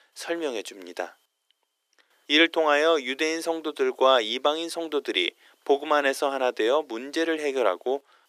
설명해 줍니다. 이를 통하여 유대인 성도들과 이방인 성도들이 복음 안에서 하나되어 문제를 해결하고